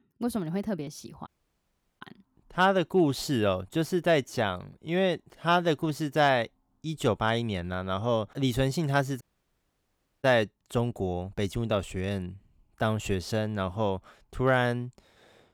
？为什么你会特别喜欢？他的故事哦，就是在讲，因为他的故事在一九八一年呢、啊，然后李存信他是在中国北京舞蹈学院当学生，然后突然